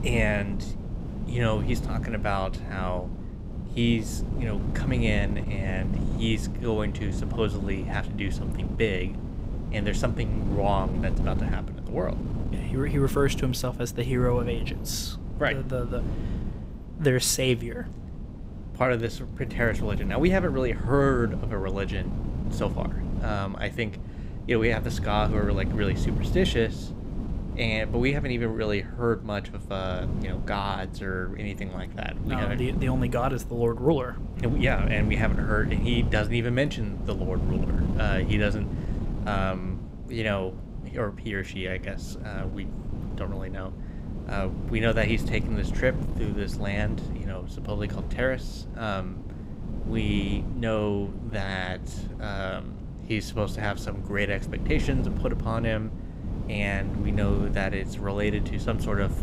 And, you know, he's talking about how he's, you know, coming in and he's going to supposedly have to do something big and there's something wrong that's about to happen in the world. Yeah, He, re- he refers to himself as the hero of ages. Right. The, the, the their savior. Part of this Peteris religion. Now we haven't really heard of a religion so far. Um, I think you know, we have the ska who are like really superstitious and but we haven't even really heard much of uh, you know, gods or anything like that. We um, haven't, the the only god is the Lord ruler. Yeah, and we haven't heard and he doesn't even mention the Lord ruler. Uh he doesn't um you know, or he or she, I guess. Uh we don't really know. Uh, we know that he's taken this trip through this land, you know, supposedly called Terrace. Um, we know that um, he's supposed to have some great expectations put upon him. And we know that it's related to some sort of